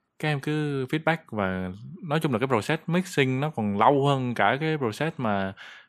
cái em cứ feedback và nói chung là cái process mixing nó còn lâu hơn cả cái process mà